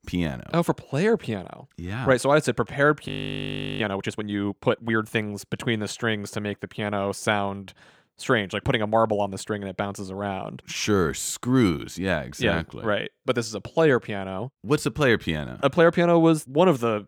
piano. Oh, for player piano? Yeah. Right, so I said prepared piano, which is when you put weird things between the strings to make the piano sound. Strange, like putting a marble on the string and it bounces around. Sure, screws. Yeah, exactly. Yeah, right. But this is a player piano. What's a player piano? A player piano was one of the